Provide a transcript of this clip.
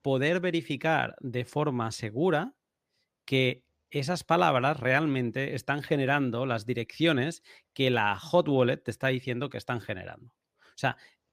poder verificar de forma segura que esas palabras realmente están generando las direcciones que la hot wallet te está diciendo que están generando. O sea,